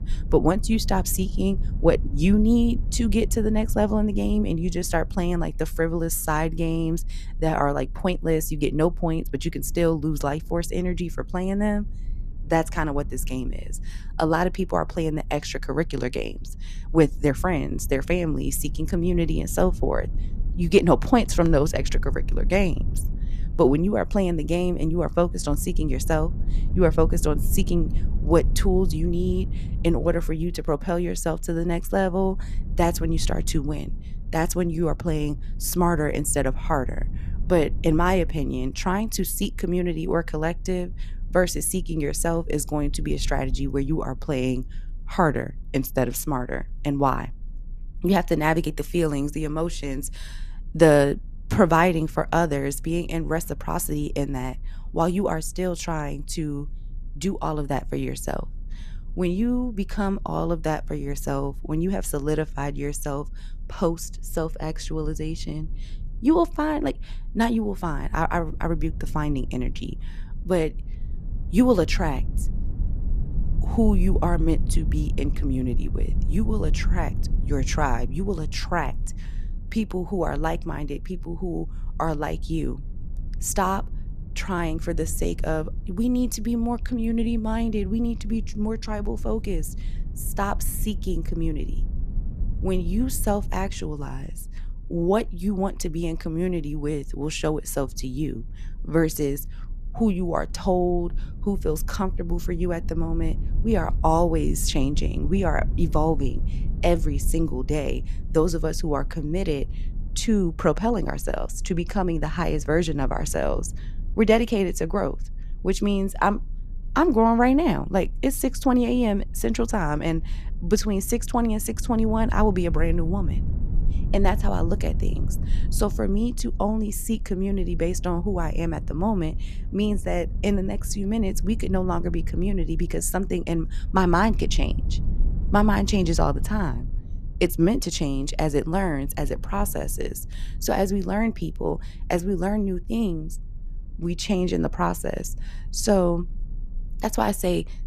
But once you stop seeking what you need to get to the next level in the game and you just start playing like the frivolous side games that are like pointless, you get no points, but you can still lose life force energy for playing them that's kind of what this game is a lot of people are playing the extracurricular games with their friends their families seeking community and so forth you get no points from those extracurricular games but when you are playing the game and you are focused on seeking yourself you are focused on seeking what tools you need in order for you to propel yourself to the next level that's when you start to win that's when you are playing smarter instead of harder but in my opinion, trying to seek community or collective versus seeking yourself is going to be a strategy where you are playing harder instead of smarter. And why? You have to navigate the feelings, the emotions, the providing for others, being in reciprocity in that while you are still trying to do all of that for yourself. When you become all of that for yourself, when you have solidified yourself post self actualization, you will find like not you will find i i rebuke the finding energy but you will attract who you are meant to be in community with you will attract your tribe you will attract people who are like-minded people who are like you stop trying for the sake of we need to be more community minded we need to be more tribal focused stop seeking community when you self actualize what you want to be in community with will show itself to you versus who you are told who feels comfortable for you at the moment we are always changing we are evolving every single day those of us who are committed to propelling ourselves to becoming the highest version of ourselves we're dedicated to growth which means i'm i'm growing right now like it's 6:20 a.m. central time and between 6:20 620 and 6:21 i will be a brand new woman and that's how I look at things. So, for me to only seek community based on who I am at the moment means that in the next few minutes, we could no longer be community because something in my mind could change. My mind changes all the time. It's meant to change as it learns, as it processes. So, as we learn people, as we learn new things, we change in the process. So, that's why I say